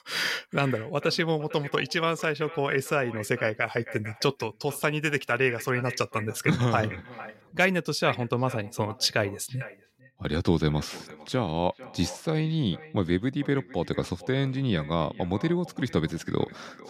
、なんだろう。私ももともと一番最初こう SI の世界から入ってんで、ちょっととっさに出てきた例がそれになっちゃったんですけど、はい。概 念としては本当にまさにその近いですね。ありがとうございます。じゃあ、実際に Web、ま、ディベロッパーというかソフトウェアエンジニアが、まあ、モデルを作る人は別ですけど、